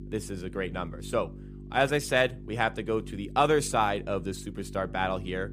this is a great number. So. As I said, we have to go to the other side of the superstar battle here.